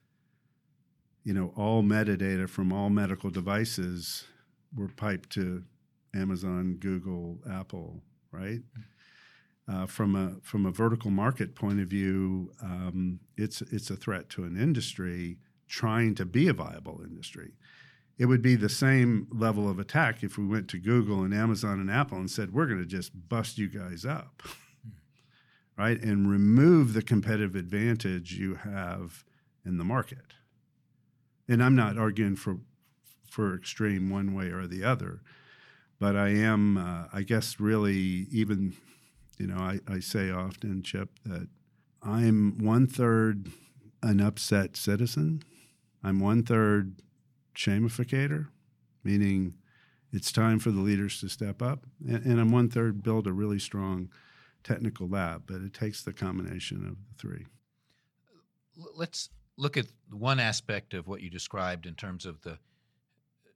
you know, all metadata from all medical devices were piped to Amazon, Google, Apple, right? Mm. Uh, from a from a vertical market point of view, um, it's it's a threat to an industry trying to be a viable industry. It would be the same level of attack if we went to Google and Amazon and Apple and said, "We're going to just bust you guys up, mm. right?" and remove the competitive advantage you have in the market. And I'm not arguing for for extreme one way or the other. But I am, uh, I guess, really, even, you know, I, I say often, Chip, that I'm one third an upset citizen. I'm one third shamificator, meaning it's time for the leaders to step up. And, and I'm one third build a really strong technical lab. But it takes the combination of the three. Let's look at one aspect of what you described in terms of the